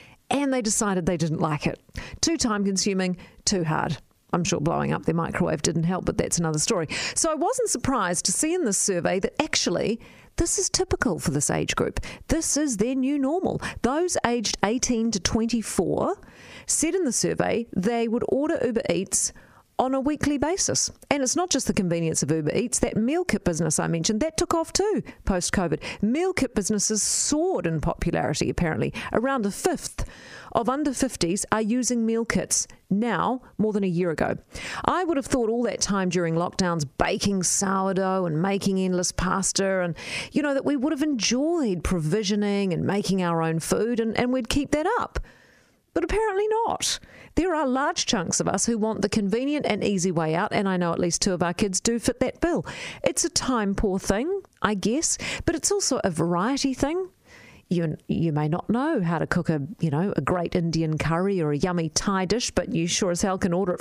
and they decided they didn't like it. Too time consuming, too hard. I'm sure blowing up their microwave didn't help, but that's another story. So I wasn't surprised to see in this survey that actually, this is typical for this age group this is their new normal those aged 18 to 24 said in the survey they would order uber eats on a weekly basis and it's not just the convenience of uber eats that meal kit business i mentioned that took off too post-covid meal kit businesses soared in popularity apparently around a fifth of under 50s are using meal kits now, more than a year ago, I would have thought all that time during lockdowns baking sourdough and making endless pasta and, you know, that we would have enjoyed provisioning and making our own food and, and we'd keep that up. But apparently not. There are large chunks of us who want the convenient and easy way out, and I know at least two of our kids do fit that bill. It's a time poor thing, I guess, but it's also a variety thing. You, you may not know how to cook a, you know, a great Indian curry or a yummy Thai dish, but you sure as hell can order it